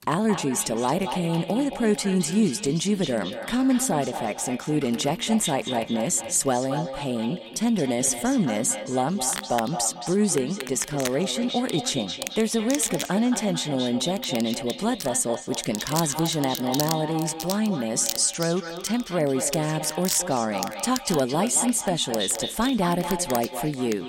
allergies to lidocaine, or the proteins used in Juvederm. Common side effects include injection site redness, swelling, pain, tenderness, firmness, lumps, bumps, bruising, discoloration, or itching. There's a risk of unintentional injection into a blood vessel which can cause vision abnormalities, blindness, stroke, temporary scabs or scarring. Talk to a licensed specialist to find out if it's right for you.